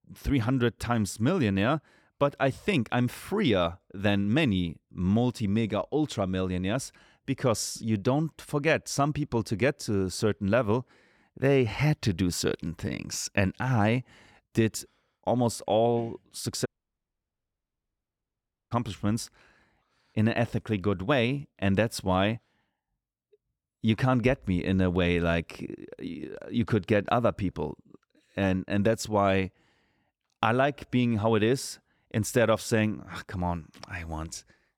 300 times millionaire. But I think I'm freer than many multi mega ultra millionaires because you don't forget some people to get to a certain level, they had to do certain things. And I did almost all successful, accomplishments in an ethically good way. And that's why. You can't get me in a way like you could get other people, and and that's why I like being how it is instead of saying, oh, "Come on, I want